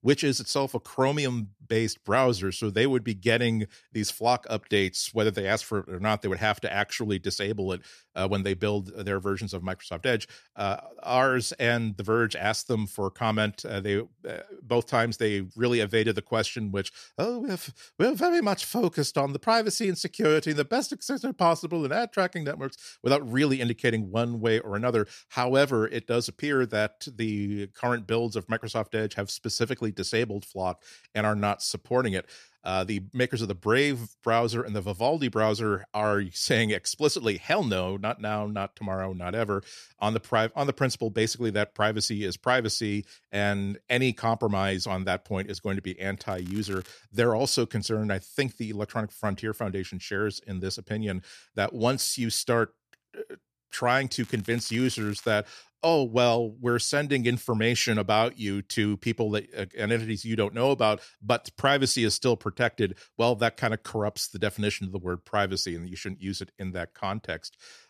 which is itself a chromium based browser. So they would be getting these flock updates, whether they asked for it or not, they would have to actually disable it uh, when they build their versions of Microsoft edge uh, ours. And the verge asked them for comment. Uh, they uh, both times, they really evaded the question, which, Oh, we are very much focused on the privacy and security, the best access possible and ad tracking networks without really indicating one way or another. However, However, it does appear that the current builds of Microsoft Edge have specifically disabled Flock and are not supporting it. Uh, the makers of the Brave browser and the Vivaldi browser are saying explicitly, "Hell no, not now, not tomorrow, not ever." On the pri- on the principle, basically, that privacy is privacy, and any compromise on that point is going to be anti-user. They're also concerned. I think the Electronic Frontier Foundation shares in this opinion that once you start. Uh, trying to convince users that oh well we're sending information about you to people and uh, entities you don't know about but privacy is still protected well that kind of corrupts the definition of the word privacy and you shouldn't use it in that context